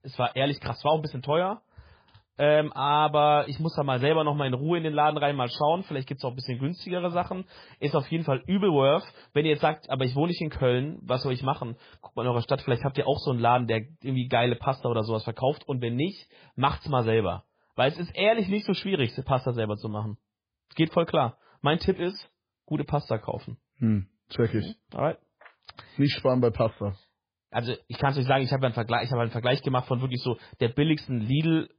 es war ehrlich krass. Es war auch ein bisschen teuer. Ähm, aber ich muss da mal selber noch mal in Ruhe in den Laden rein mal schauen, vielleicht gibt es auch ein bisschen günstigere Sachen, ist auf jeden Fall übel worth, wenn ihr jetzt sagt, aber ich wohne nicht in Köln was soll ich machen, guckt mal in eurer Stadt vielleicht habt ihr auch so einen Laden, der irgendwie geile Pasta oder sowas verkauft und wenn nicht macht's mal selber, weil es ist ehrlich nicht so schwierig, Pasta selber zu machen geht voll klar, mein Tipp ist gute Pasta kaufen hm, check ich, Alright. nicht sparen bei Pasta also ich kann es euch sagen, ich habe einen, hab einen Vergleich gemacht von wirklich so der billigsten